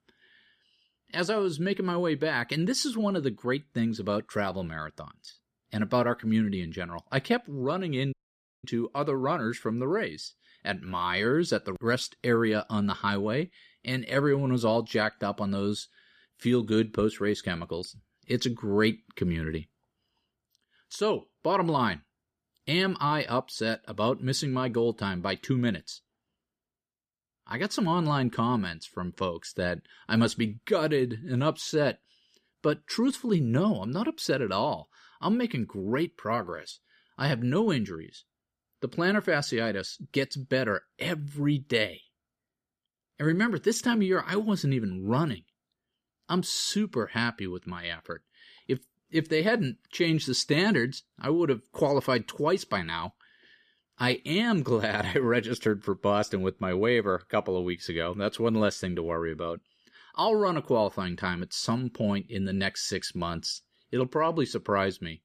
As I was making my way back, and this is one of the great things about travel marathons and about our community in general, I kept running into other runners from the race at Myers at the rest area on the highway and everyone was all jacked up on those feel good post-race chemicals. It's a great community. So, bottom line, am I upset about missing my goal time by 2 minutes? I got some online comments from folks that I must be gutted and upset, but truthfully no, I'm not upset at all. I'm making great progress. I have no injuries. The plantar fasciitis gets better every day. And remember this time of year I wasn't even running. I'm super happy with my effort. If if they hadn't changed the standards, i would have qualified twice by now. i am glad i registered for boston with my waiver a couple of weeks ago. that's one less thing to worry about. i'll run a qualifying time at some point in the next six months. it'll probably surprise me.